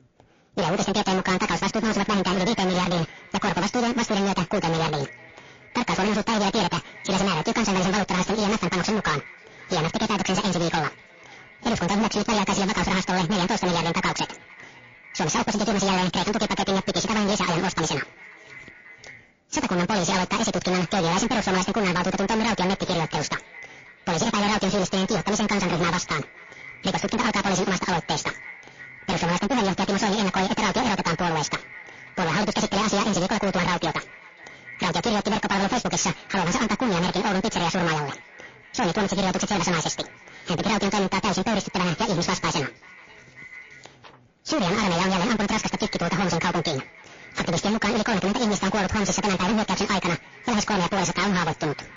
Yle Uutisten tietojen mukaan takausvastuut nousuvat vähintään yli 5 miljardiin ja korkovastuiden vastuiden myötä 6 miljardiin. Tarkkaa Suomen osuutta ei vielä tiedetä, sillä se määräytyy kansainvälisen valuuttarahaston imf panoksen mukaan. IMF tekee päätöksensä ensi viikolla. Eduskunta on hyväksynyt väliaikaiselle vakausrahastolle 14 miljardin takaukset. Suomessa oppositio tyrmäsi jälleen Kreikan tukipaketin ja piti sitä vain lisäajan ostamisena. Satakunnan poliisi aloittaa esitutkinnan köyliöläisen perussuomalaisten kunnanvaltuutetun Tommi Raution nettikirjoittelusta. Poliisi epäilee Raution syyllistyneen kiihottamiseen kansanryhmää vastaan. Rikostutkinta alkaa poliisin omasta aloitteesta. Perussuomalaisten puheenjohtaja Timo Soini ennakoi, että rautio erotetaan puolueesta. Puoluehallitus käsittelee asiaa ensi viikolla kuultuaan rautiota. Rautio kirjoitti verkkopalvelu Facebookissa haluavansa antaa kunniamerkin Oulun pizzeria surmaajalle. Soini tuomitsi kirjoitukset selväsanaisesti. Hän piti raution toimintaa täysin pöyristyttävänä ja ihmisvastaisena. Syyrian armeija on jälleen ampunut raskasta tykkitulta Homsin kaupunkiin. Aktivistien mukaan yli 30 ihmistä on kuollut Homsissa tämän päivän hyökkäyksen aikana ja lähes 3,500 on haavoittunut.